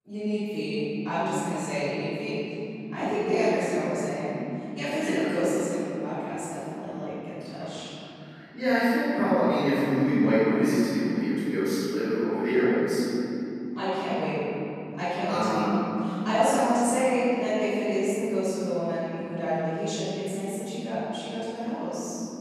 You need feet. I'm just gonna say it. you need feet. I think mm-hmm. they understand what we're saying. Yeah, if there's yeah. any ghosts listening to the podcast, definitely like get in touch. Yeah, I feel probably. I mean, if the movie White Noise is to be believed, ghosts live over the airwaves. I can't wait. I can't wait um, to meet one. I also have to say that if it is the ghost of the woman who died on vacation, it's nice that she got she got to the house.